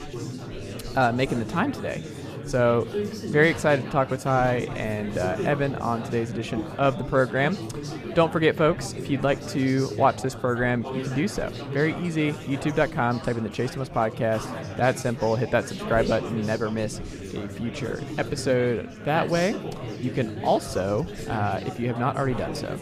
making the time today so very excited to talk with ty and uh, evan on today's edition of the program don't forget, folks, if you'd like to watch this program, you can do so. Very easy. YouTube.com, type in the Chase Thomas Podcast. That simple. Hit that subscribe button. Never miss a future episode that way. You can also, uh, if you have not already done so,